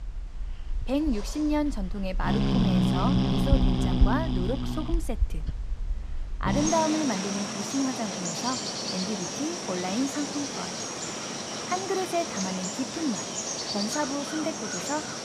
160년 전통의 마루코메에서 미소 된장과 누룩 소금 세트. 아름다움을 만드는 우신 화장품에서 앤디뷰티 온라인 상품권. 한 그릇에 담아낸 깊은 맛 권사부 순대국에서